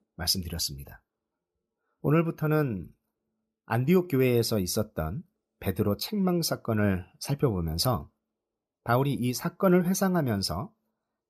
말씀드렸습니다. 오늘부터는 안디옥 교회에서 있었던 베드로 책망 사건을 살펴보면서 바울이 이 사건을 회상하면서